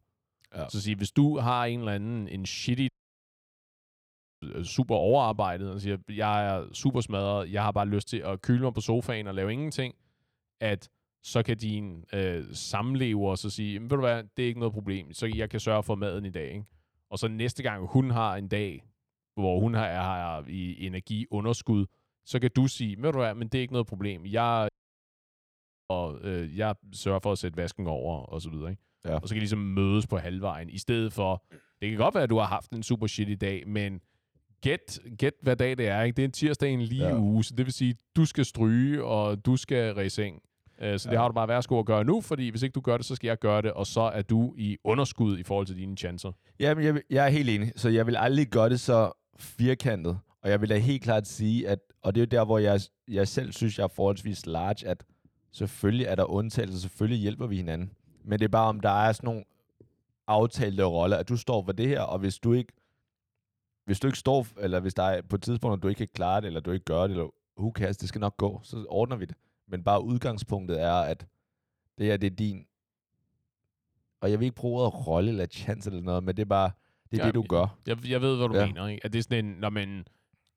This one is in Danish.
Ja. Så at sige, hvis du har en eller anden en shitty super overarbejdet, og siger, jeg er super smadret, jeg har bare lyst til at køle mig på sofaen og lave ingenting, at så kan din øh, samlever så sige, Men, ved du hvad, det er ikke noget problem, så jeg kan sørge for maden i dag. Ikke? Og så næste gang hun har en dag, hvor hun har, jeg har i energiunderskud, så kan du sige, men, ved du hvad, men det er ikke noget problem. Jeg, og øh, jeg sørger for at sætte vasken over, og så videre. Ikke? Ja. Og så kan I ligesom mødes på halvvejen, i stedet for, det kan godt være, at du har haft en super shit i dag, men get get hvad dag det er. Ikke? Det er en tirsdag en lige ja. uge, så det vil sige, du skal stryge, og du skal seng. Så det har du bare værsgo at gøre nu, fordi hvis ikke du gør det, så skal jeg gøre det, og så er du i underskud i forhold til dine chancer. Ja, men jeg, er helt enig, så jeg vil aldrig gøre det så firkantet. Og jeg vil da helt klart sige, at, og det er jo der, hvor jeg, jeg selv synes, jeg er forholdsvis large, at selvfølgelig er der undtagelser, selvfølgelig hjælper vi hinanden. Men det er bare, om der er sådan nogle aftalte roller, at du står for det her, og hvis du ikke, hvis du ikke står, eller hvis der er på et tidspunkt, at du ikke kan klare det, eller du ikke gør det, eller er det skal nok gå, så ordner vi det men bare udgangspunktet er, at det, her, det er det din og jeg vil ikke prøve at rolle eller chance eller noget, men det er bare det, er ja, det du gør. Jeg, jeg ved hvad du ja. mener. At det er sådan en, når man,